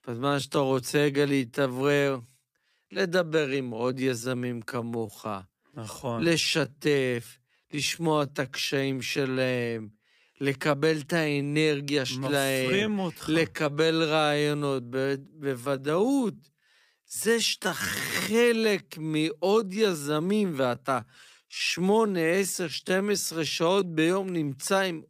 בזמן שאתה רוצה רגע להתאוורר. לדבר עם עוד יזמים כמוך, נכון. לשתף, לשמוע את הקשיים שלהם, לקבל את האנרגיה מפרים שלהם, אותך. לקבל רעיונות. ב- בוודאות, זה שאתה חלק מעוד יזמים, ואתה 8, 10, 12 שעות ביום נמצא עם